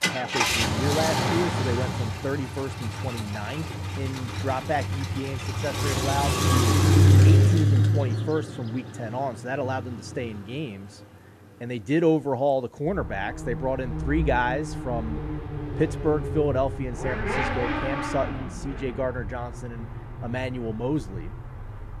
halfway through the year last year. So they went from 31st and 29th in dropback EPA and success rate allowed to. 18th and 21st from week 10 on. So that allowed them to stay in games. And they did overhaul the cornerbacks. They brought in three guys from Pittsburgh, Philadelphia, and San Francisco Cam Sutton, CJ Gardner Johnson, and Emmanuel Mosley.